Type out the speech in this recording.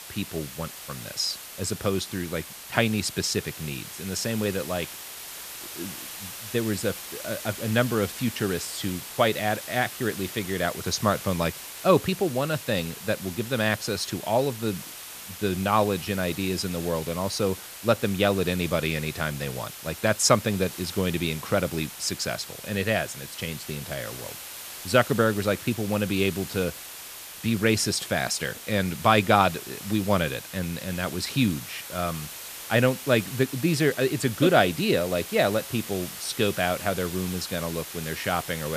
people want from this as opposed to like tiny specific needs in the same way that like there was a a, a number of futurists who quite ad- accurately figured out with a smartphone like oh people want a thing that will give them access to all of the the knowledge and ideas in the world, and also let them yell at anybody anytime they want. Like that's something that is going to be incredibly successful, and it has, and it's changed the entire world. Zuckerberg was like, "People want to be able to be racist faster," and by God, we wanted it, and and that was huge. Um, I don't like the, these are. It's a good idea. Like, yeah, let people scope out how their room is going to look when they're shopping or